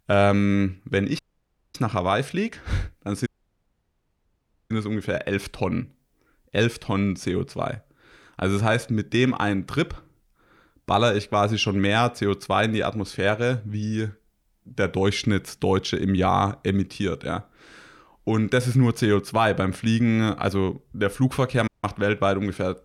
Mhm. Ähm, wenn ich nach Hawaii fliege, dann sind es ungefähr elf Tonnen, elf Tonnen CO2. Also das heißt, mit dem einen Trip ballere ich quasi schon mehr CO2 in die Atmosphäre, wie der Durchschnittsdeutsche im Jahr emittiert, ja. Und das ist nur CO2 beim Fliegen. Also der Flugverkehr macht weltweit ungefähr